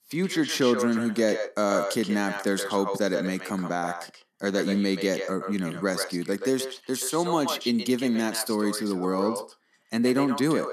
future children who get uh, kidnapped, there's hope that it may come back or that you may get or, you know rescued. Like there's there's so much in giving that story to the world, and they don't do it.